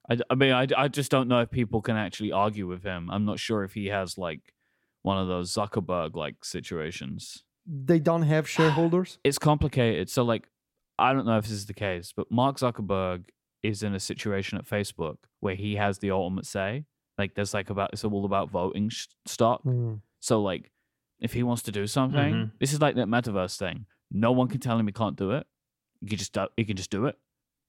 i, I mean I, I just don't know if people can actually argue with him i'm not sure if he has like one of those Zuckerberg-like situations. They don't have shareholders. It's complicated. So, like, I don't know if this is the case, but Mark Zuckerberg is in a situation at Facebook where he has the ultimate say. Like, there's like about it's all about voting sh- stock. Mm-hmm. So, like, if he wants to do something, mm-hmm. this is like that metaverse thing. No one can tell him he can't do it. He just he can just do it.